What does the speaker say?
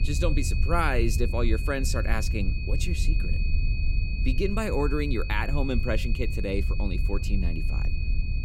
just don't be surprised if all your friends start asking what's your secret begin by ordering your at-home impression kit today for only